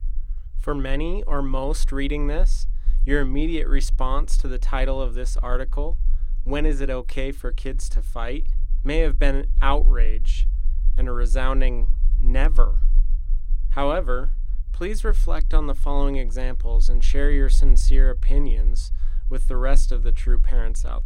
For many or most reading this, your immediate response to the title of this article. When is it okay for kids to fight? May have been an outrage and a resounding never. However, please reflect on the following examples and share your sincere opinions with the rest of the true parents out